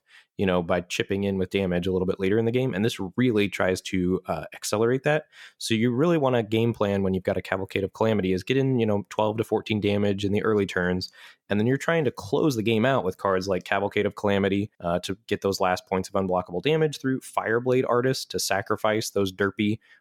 you know, by chipping in with damage a little bit later in the game. And this really tries to uh, accelerate that. So you really want to game plan when you've got a cavalcade of calamity is get in, you know, 12 to 14 damage in the early turns. And then you're trying to close the game out with cards like Cavalcade of Calamity uh, to get those last points of unblockable damage through Fireblade Artist to sacrifice those derpy